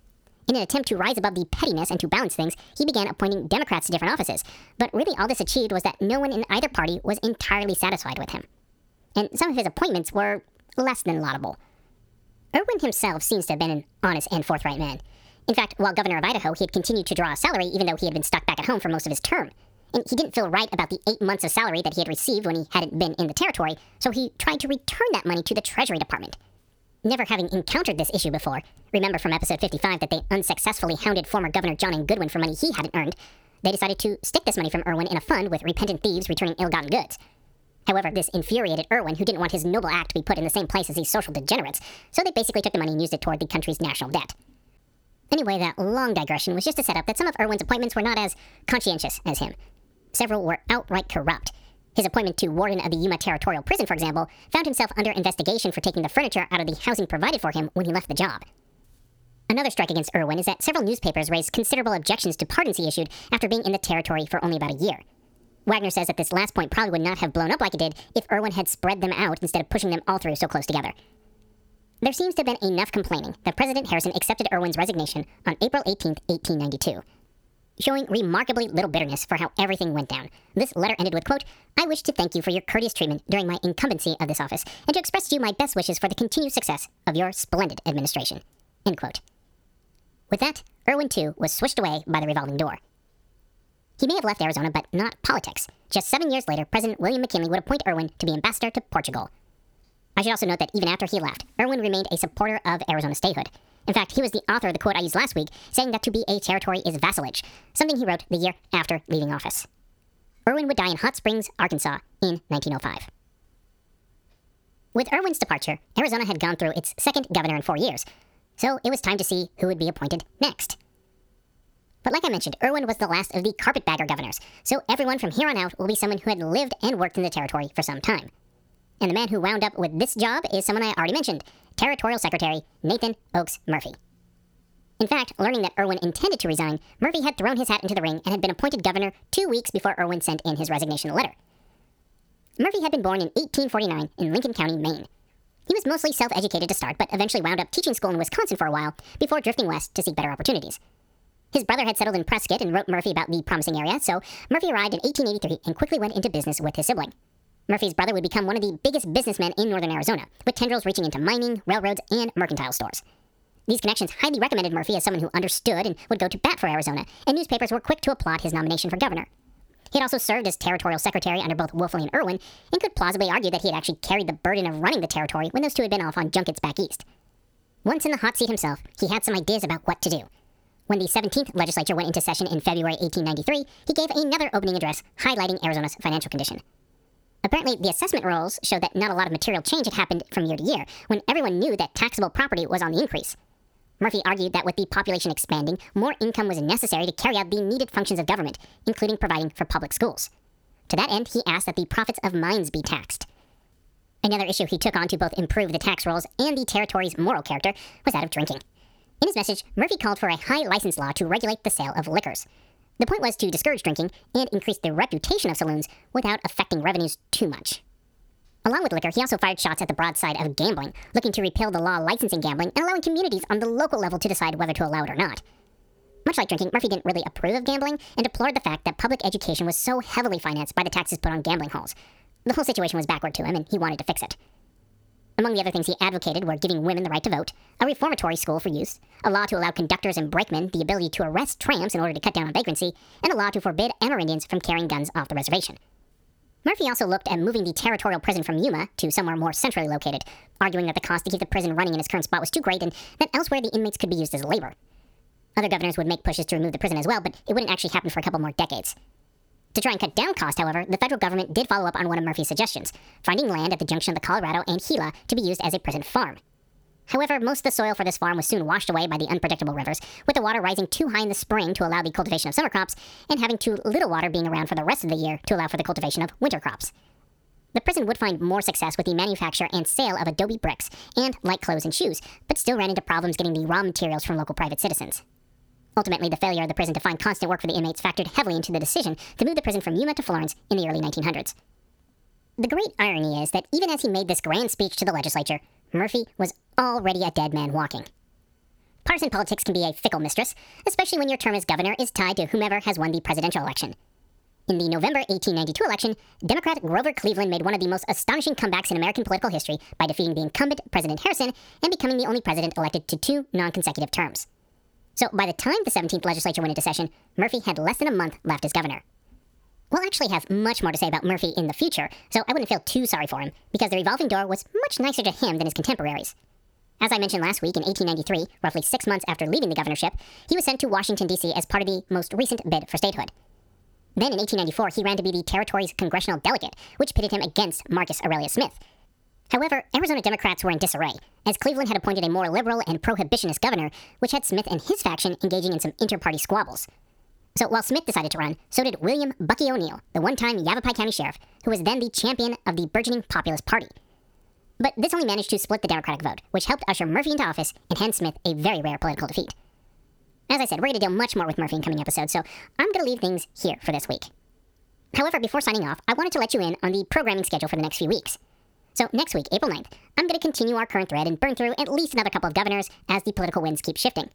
In an attempt to rise above the pettiness and to balance things, he began appointing Democrats to different offices. But really, all this achieved was that no one in either party was entirely satisfied with him. And some of his appointments were less than laudable. Irwin himself seems to have been an honest and forthright man. In fact, while governor of Idaho, he had continued to draw a salary even though he had been stuck back at home for most of his term. And he didn't feel right about the eight months of salary that he had received when he hadn't been in the territory. So he tried to return that money to the Treasury Department. Never having encountered this issue before, remember from episode 55 that they unsuccessfully hounded former Governor John N. Goodwin for money he hadn't earned, they decided to stick this money from Irwin in a fund with repentant thieves returning ill gotten goods. However, this infuriated Irwin, who didn't want his noble act to be put in the same place as these social degenerates, so, they basically took the money and used it toward the country's national debt. Anyway, that long digression was just to set up that some of Irwin's appointments were not as conscientious as him. Several were outright corrupt. His appointment to warden of the Yuma Territorial Prison, for example, found himself under investigation for taking the furniture out of the housing provided for him when he left the job. Another strike against Irwin is that several newspapers raised considerable objections to pardons he issued after being in the territory for only about a year. Wagner says that this last point probably would not have blown up like it did if Irwin had spread them out instead of pushing them all through so close together. There seems to have been enough complaining that President Harrison accepted Irwin's resignation on April 18, 1892 showing remarkably little bitterness for how everything went down this letter ended with quote i wish to thank you for your courteous treatment during my incumbency of this office and to express to you my best wishes for the continued success of your splendid administration. End quote. with that irwin too was swished away by the revolving door he may have left arizona but not politics. Just seven years later, President William McKinley would appoint Irwin to be ambassador to Portugal. I should also note that even after he left, Irwin remained a supporter of Arizona statehood. In fact, he was the author of the quote I used last week saying that to be a territory is vassalage, something he wrote the year after leaving office. Irwin would die in Hot Springs, Arkansas in 1905. With Irwin's departure, Arizona had gone through its second governor in four years, so it was time to see who would be appointed next. But, like I mentioned, Irwin was the last of the carpetbagger governors, so everyone from here on out will be someone who had lived and worked in the territory for some time. And the man who wound up with this job is someone I already mentioned Territorial Secretary Nathan Oakes Murphy. In fact, learning that Irwin intended to resign, Murphy had thrown his hat into the ring and had been appointed governor two weeks before Irwin sent in his resignation letter. Murphy had been born in 1849 in Lincoln County, Maine. He was mostly self educated to start, but eventually wound up teaching school in Wisconsin for a while before drifting west to seek better opportunities. His brother had settled in Prescott and wrote Murphy about the promising area, so Murphy arrived in 1883 and quickly went into business with his sibling. Murphy's brother would become one of the biggest businessmen in northern Arizona, with tendrils reaching into mining, railroads, and mercantile stores. These connections highly recommended Murphy as someone who understood and would go to bat for Arizona, and newspapers were quick to applaud his nomination for governor. He had also served as territorial secretary under both Wolfley and Irwin, and could plausibly argue that he had actually carried the burden of running the territory when those two had been off on junkets back east. Once in the hot seat himself, he had some ideas about what to do. When the 17th legislature went into session in February 1893, he gave another opening address highlighting Arizona's financial condition. Apparently, the assessment rolls showed that not a lot of material change had happened from year to year, when everyone knew that taxable property was on the increase. Murphy argued that with the population expanding, more income was necessary to carry out the needed functions of government, including providing for public schools. To that end, he asked that the profits of mines be taxed. Another issue he took on to both improve the tax rolls and the territory's moral character was that of drinking. In his message, Murphy called for a high license law to regulate the sale of liquors. The point was to discourage drinking and increase the reputation of saloons without affecting revenues too much. Along with liquor, he also fired shots at the broadside of gambling looking to repeal the law licensing gambling and allowing communities on the local level to decide whether to allow it or not much like drinking murphy didn't really approve of gambling and deplored the fact that public education was so heavily financed by the taxes put on gambling halls the whole situation was backward to him and he wanted to fix it among the other things he advocated were giving women the right to vote a reformatory school for youth a law to allow conductors and brakemen the ability to arrest tramps in order to cut down on vagrancy, and a law to forbid Amerindians from carrying guns off the reservation. Murphy also looked at moving the territorial prison from Yuma to somewhere more centrally located, arguing that the cost to keep the prison running in its current spot was too great and that elsewhere the inmates could be used as labor. Other governors would make pushes to remove the prison as well, but it wouldn't actually happen for a couple more decades. To try and cut down cost, however, the federal government did follow up on one of Murphy's suggestions finding land at the junction of the Colorado and Gila to be used as a prison farm. However, most of the soil for this farm was soon washed away by the unpredictable rivers, with the water rising too high in the spring to allow the cultivation of summer crops, and having too little water being around for the rest of the year to allow for the cultivation of winter crops. The prison would find more success with the manufacture and sale of adobe bricks and light clothes and shoes, but still ran into problems getting the raw materials from local private citizens. Ultimately, the failure of the prison to find constant work for the inmates factored heavily into the decision to move the prison from Yuma to Florence in the early 1900s. The great irony is that even as he made this grand speech to the legislature, Murphy was. Already a dead man walking. Partisan politics can be a fickle mistress, especially when your term as governor is tied to whomever has won the presidential election. In the November 1892 election, Democrat Grover Cleveland made one of the most astonishing comebacks in American political history by defeating the incumbent President Harrison and becoming the only president elected to two non consecutive terms. So, by the time the 17th legislature went into session, Murphy had less than a month left as governor. We'll actually have much more to say about Murphy in the future, so I wouldn't feel too sorry for him, because the revolving door was much nicer to him than his contemporaries. As I mentioned last week, in 1893, roughly six months after leaving the governorship, he was sent to Washington, D.C., as part of the most recent bid for statehood. Then in 1894, he ran to be the territory's congressional delegate, which pitted him against Marcus Aurelius Smith. However, Arizona Democrats were in disarray, as Cleveland had appointed a more liberal and prohibitionist governor, which had Smith and his faction engaging in some inter party squabbles. So while Smith decided to run, so did William Bucky O'Neill, the one time Yavapai County Sheriff, who was then the champion of the burgeoning Populist Party. But this only managed to split the Democratic vote, which helped usher Murphy into office and hand Smith a very rare political defeat. As I said, we're going to deal much more with Murphy in coming episodes, so I'm going to leave things here for this week. However, before signing off, I wanted to let you in on the programming schedule for the next few weeks. So, next week, April 9th, I'm going to continue our current thread and burn through at least another couple of governors as the political winds keep shifting.